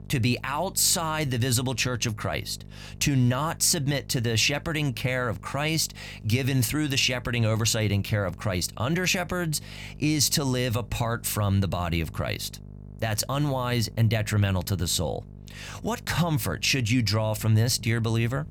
To be outside the visible church of Christ, to not submit to the shepherding care of Christ given through the shepherding oversight and care of Christ under shepherds, is to live apart from the body of Christ. That's unwise and detrimental to the soul. What comfort should you draw from this, dear believer?